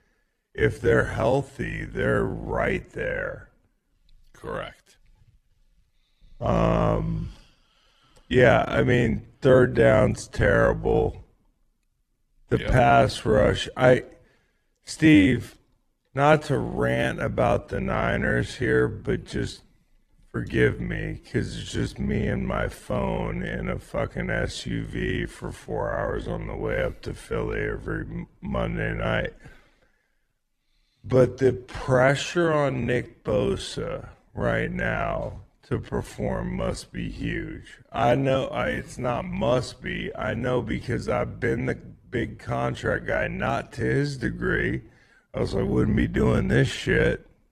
If they're healthy, they're right there. Correct. Um yeah, I mean third down's terrible. The yep. pass rush. I Steve, not to rant about the Niners here, but just Forgive me because it's just me and my phone in a fucking SUV for four hours on the way up to Philly every Monday night. But the pressure on Nick Bosa right now to perform must be huge. I know it's not must be. I know because I've been the big contract guy, not to his degree. I was like, I wouldn't be doing this shit.